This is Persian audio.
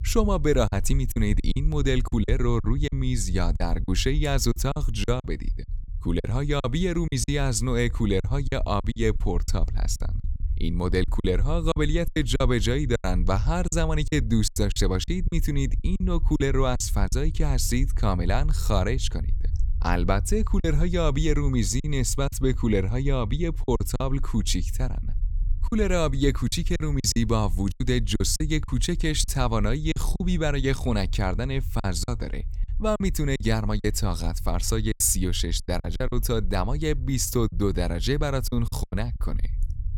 شما به راحتی میتونید این مدل کولر رو روی میز یا در گوشه از اتاق جا بدید کولرهای آبی رومیزی از نوع کولرهای آبی پورتابل هستند. این مدل کولرها قابلیت جابجایی دارند و هر زمانی که دوست داشته باشید میتونید این نوع کولر رو از فضایی که هستید کاملا خارج کنید. البته کولرهای آبی رومیزی نسبت به کولرهای آبی پورتابل کوچیکترن. کولر آبی کوچیک رومیزی با وجود جسه کوچکش توانایی خوبی برای خنک کردن فضا داره و میتونه گرمای طاقت فرسای 36 درجه رو تا دمای 22 درجه براتون خنک کنه.